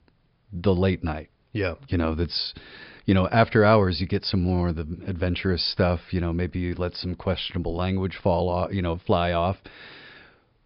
the late night. Yeah. You know, that's, you know, after hours, you get some more of the adventurous stuff. You know, maybe you let some questionable language fall off, you know, fly off.